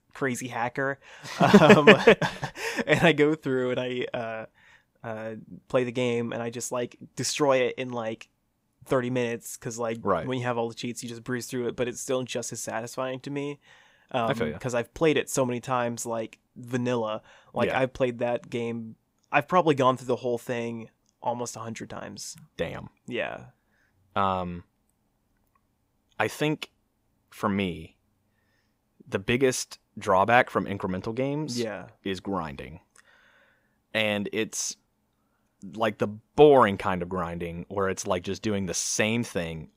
crazy hacker um, and i go through and i uh, uh, play the game and i just like destroy it in like 30 minutes because like right. when you have all the cheats you just breeze through it but it's still just as satisfying to me because um, i've played it so many times like vanilla like yeah. I've played that game I've probably gone through the whole thing almost a hundred times. Damn. Yeah. Um I think for me the biggest drawback from incremental games yeah. is grinding. And it's like the boring kind of grinding where it's like just doing the same thing